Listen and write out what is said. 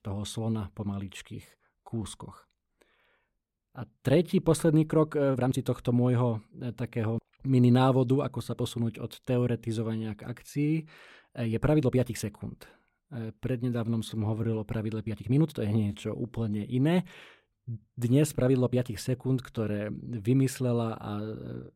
toho slona po maličkých kúskoch. A tretí posledný krok v rámci tohto môjho e, takého mininávodu, ako sa posunúť od teoretizovania k akcii, e, je pravidlo 5 sekúnd. E, prednedávnom som hovoril o pravidle 5 minút, to je niečo úplne iné. Dnes pravidlo 5 sekúnd, ktoré vymyslela a